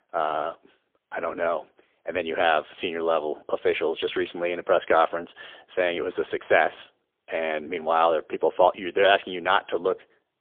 uh i don't know and then you have senior level officials just recently in a press conference saying it was a success and meanwhile there are people fault you they're asking you not to look